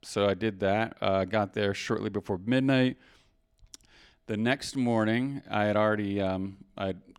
so i did that i uh, got there shortly before midnight the next morning i had already um, i